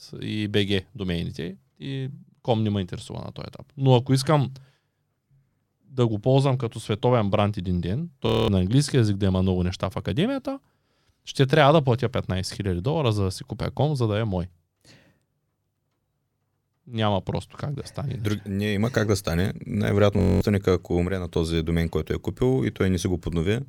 и BG домейните и ком не ме интересува на този етап. Но ако искам да го ползвам като световен бранд един ден, т.е. и на английски език, да има много неща в академията, ще трябва да платя 15 000 долара за да си купя ком, за да е мой няма просто как да стане. Друг... Значит. Не, има как да стане. Най-вероятно собственика, ако умре на този домен, който е купил и той не се го поднови,